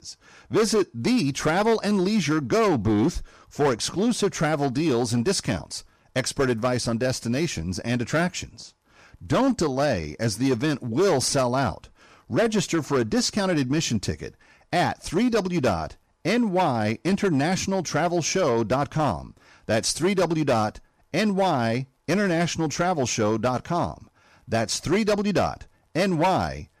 Visit the Travel and Leisure Go booth for exclusive travel deals and discounts, expert advice on destinations and attractions. Don't delay as the event will sell out. Register for a discounted admission ticket at 3w nyinternationaltravelshow.com. That's three W. That's